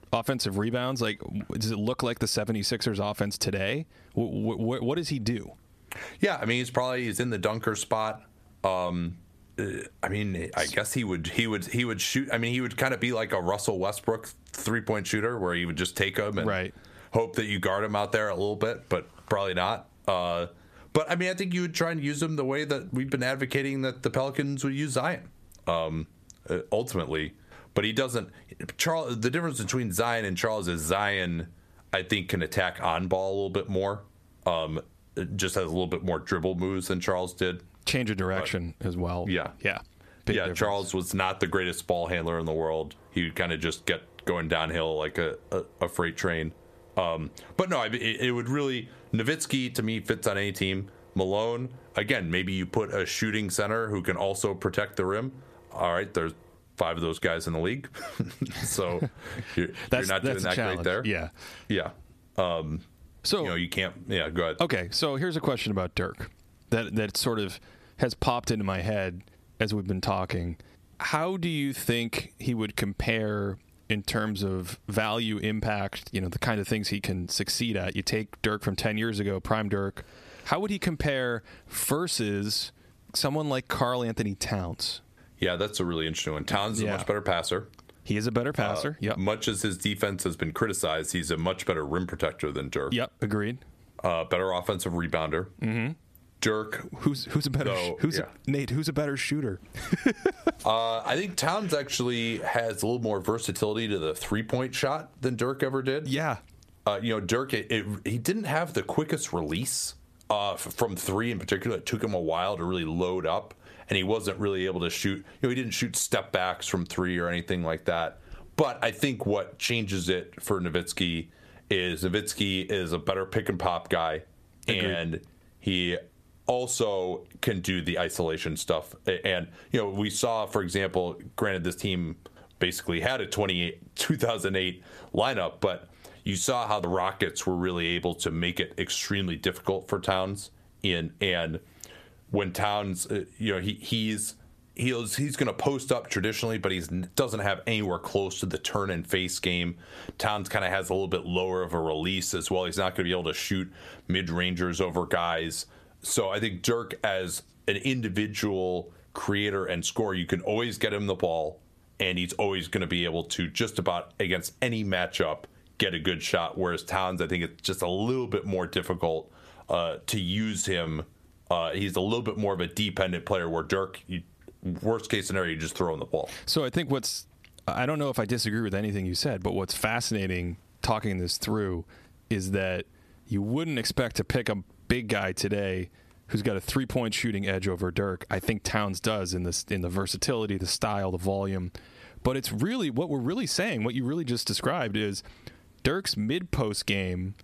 offensive rebounds? Like, does it look like the 76ers offense today? Wh- wh- wh- what does he do? Yeah, I mean, he's probably he's in the dunker spot. Um I mean, I guess he would. He would. He would shoot. I mean, he would kind of be like a Russell Westbrook three point shooter, where he would just take him and right hope that you guard him out there a little bit, but probably not. Uh, but I mean, I think you would try and use him the way that we've been advocating that the Pelicans would use Zion um, ultimately. But he doesn't. Charles. The difference between Zion and Charles is Zion, I think, can attack on ball a little bit more. Um, just has a little bit more dribble moves than Charles did. Change of direction but, as well. Yeah, yeah, Big yeah. Difference. Charles was not the greatest ball handler in the world. He would kind of just get going downhill like a a, a freight train. um But no, it, it would really. Nowitzki to me fits on any team. Malone again. Maybe you put a shooting center who can also protect the rim. All right, there's five of those guys in the league. so that's, you're not that's doing that great there. Yeah, yeah. um So you know you can't. Yeah. Go ahead. Okay. So here's a question about Dirk that that sort of has popped into my head as we've been talking. How do you think he would compare in terms of value, impact, you know, the kind of things he can succeed at? You take Dirk from ten years ago, prime Dirk. How would he compare versus someone like Carl Anthony Towns? Yeah, that's a really interesting one. Towns is yeah. a much better passer. He is a better passer. Uh, yeah Much as his defense has been criticized, he's a much better rim protector than Dirk. Yep. Agreed. Uh, better offensive rebounder. Mm-hmm. Dirk, who's who's a better though, who's yeah. a, Nate? Who's a better shooter? uh, I think Towns actually has a little more versatility to the three point shot than Dirk ever did. Yeah, uh, you know Dirk, it, it, he didn't have the quickest release uh, from three in particular. It took him a while to really load up, and he wasn't really able to shoot. You know, he didn't shoot step backs from three or anything like that. But I think what changes it for Nowitzki is Nowitzki is a better pick and pop guy, Agreed. and he also can do the isolation stuff and you know we saw for example granted this team basically had a 28 2008 lineup but you saw how the rockets were really able to make it extremely difficult for towns in and, and when towns you know he he's he's, he's going to post up traditionally but he doesn't have anywhere close to the turn and face game towns kind of has a little bit lower of a release as well he's not going to be able to shoot mid-rangers over guys so, I think Dirk, as an individual creator and scorer, you can always get him the ball, and he's always going to be able to just about against any matchup get a good shot. Whereas Towns, I think it's just a little bit more difficult uh, to use him. Uh, he's a little bit more of a dependent player, where Dirk, you, worst case scenario, you just throw in the ball. So, I think what's, I don't know if I disagree with anything you said, but what's fascinating talking this through is that you wouldn't expect to pick a big guy today who's got a three point shooting edge over Dirk, I think Towns does in this in the versatility, the style, the volume. But it's really what we're really saying, what you really just described is Dirk's mid post game